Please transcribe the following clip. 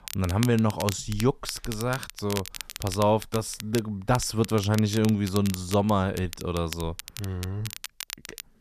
Und dann haben wir noch aus Jux gesagt, so, pass auf, das, das wird wahrscheinlich irgendwie so ein Sommerhit oder so. Mhm. G-